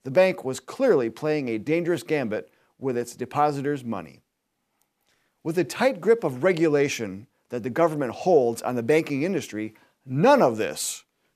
The bank was clearly playing a dangerous gambit with its depositors' money. With the tight grip of regulation that the government holds on the banking industry, none of this.